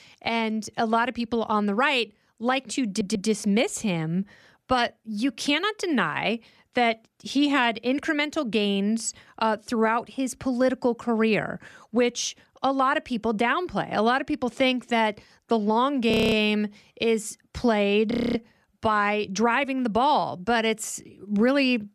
and a lot of people on the right like to dismiss him but you cannot deny that he had incremental gains uh, throughout his political career which a lot of people downplay a lot of people think that the long game is played by driving the ball but it's really